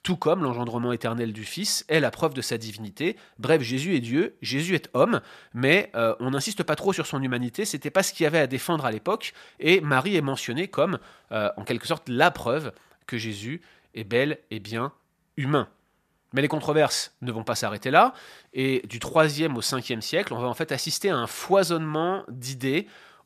tout comme l'engendrement éternel du Fils est la preuve de sa divinité. Bref, Jésus est Dieu, Jésus est homme, mais euh, on n'insiste pas trop sur son humanité, c'était pas ce qu'il y avait à défendre à l'époque, et Marie est mentionnée comme, euh, en quelque sorte, la preuve que Jésus est bel et bien humain. Mais les controverses ne vont pas s'arrêter là, et du 3e au 5e siècle, on va en fait assister à un foisonnement d'idées